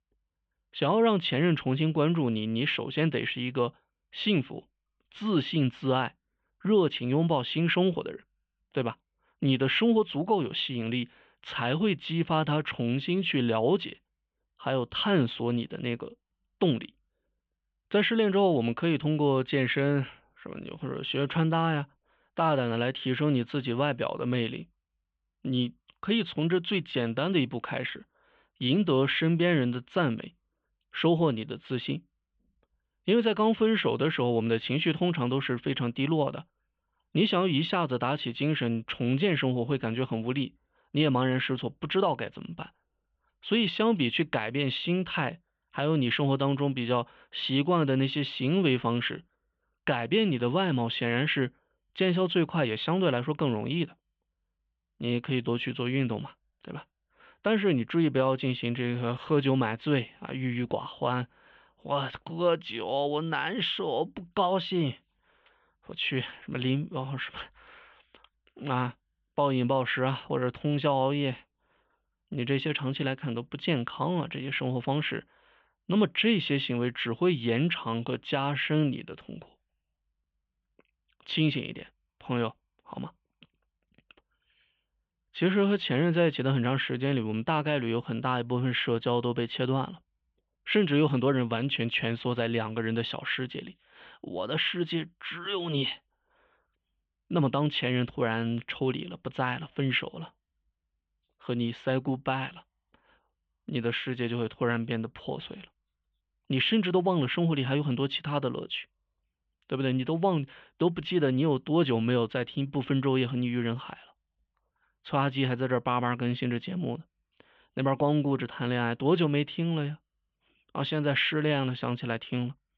。想要让前任重新关注你，你首先得是一个。幸福、自信、自爱、热情拥抱新生活的人，对吧？你的生活足够有吸引力，才会激发他重新去了解，还有探索你的那个动力。在失恋之后，我们可以通过健身，是吧？你或者学穿搭呀，大胆的来提升你自己外表的魅力。你可以从这最简单的一步开始，赢得身边人的赞美，收获你的自信。因为在刚分手的时候，我们的情绪通常都是非常低落的。你想要一下子打起精神重建生活，会感觉很无力，你也茫然失措，不知道该怎么办。所以，相比去改变心态，还有你生活当中比较习惯的那些行为方式，改变你的外貌显然是见效最快，也相对来说更容易的。你也可以多去做运动嘛，对吧？但是你注意不要进行这个喝酒买醉啊，郁郁寡欢。我喝酒，我难受，不高兴。我去什么临抱什么啊，暴饮暴食啊，或者通宵熬夜，你这些长期来看都不健康啊，这些生活方式。那么这些行为只会延长和加深你的痛苦。清醒一点，朋友好吗？其实和前任在一起的很长时间里，我们大概率有很大一部分社交都被切断了。甚至有很多人完全蜷缩在两个人的小世界里，我的世界只有你。那么，当前任突然抽离了、不在了、分手了，和你 say goodbye 了，你的世界就会突然变得破碎了。你甚至都忘了生活里还有很多其他的乐趣，对不对？你都忘，都不记得你有多久没有再听不分昼夜和你于人海了。崔阿基还在这叭叭更新着节目呢，那边光顾着谈恋爱，多久没听了呀？啊，现在失恋了，想起来听